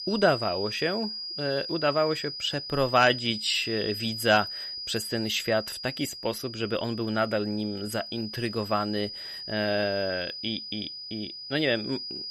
udawało się, e, udawało się przeprowadzić widza. Przez ten świat w taki sposób, żeby on był nadal nim zaintrygowany. I, i, i no nie wiem,